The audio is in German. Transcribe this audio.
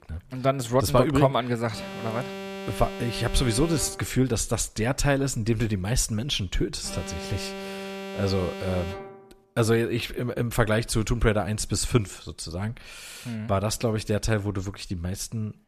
ne? und dann ist Rottenberg vollkommen angesagt oder was ich habe sowieso das Gefühl dass das der Teil ist in dem du die meisten Menschen tötest tatsächlich also, äh, also ich im, im Vergleich zu Tomb Raider 1 bis 5 sozusagen, mhm. war das, glaube ich, der Teil, wo du wirklich die meisten